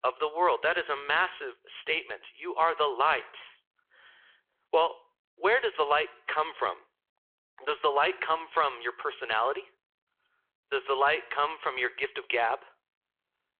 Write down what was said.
of the world. That is a massive statement. You are the light. Well, where does the light come from? Does the light come from your personality? Does the light come from your gift of gab?